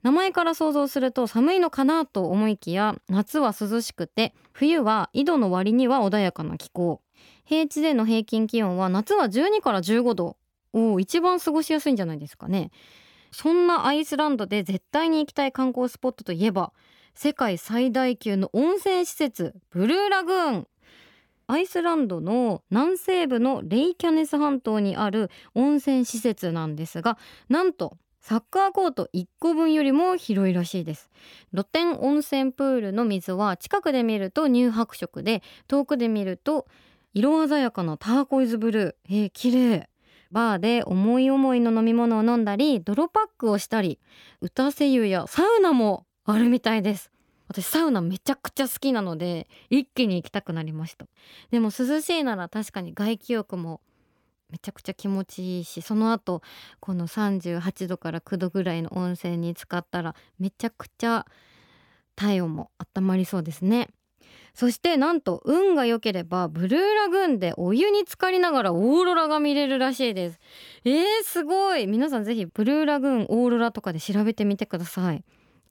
名前から想像すると寒いのかなと思いきや夏は涼しくて冬は緯度の割には穏やかな気候平地での平均気温は夏は12から15度お一番過ごしやすいんじゃないですかねそんなアイスランドで絶対に行きたい観光スポットといえば世界最大級の温泉施設ブルーーラグーンアイスランドの南西部のレイキャネス半島にある温泉施設なんですがなんとサッカーコーコト1個分よりも広いいらしいです露天温泉プールの水は近くで見ると乳白色で遠くで見ると色鮮やかなターコイズブルー綺麗バーで思い思いの飲み物を飲んだり泥パックをしたり歌声湯やサウナもあるみたいです私サウナめちゃくちゃ好きなので一気に行きたくなりましたでも涼しいなら確かに外気浴もめちゃくちゃ気持ちいいしその後この三十八度から九度ぐらいの温泉に浸かったらめちゃくちゃ体温も温まりそうですねそしてなんと運が良ければブルーラグーンでお湯に浸かりながらオーロラが見れるらしいですえーすごい皆さんぜひブルーラグーンオーロラとかで調べてみてください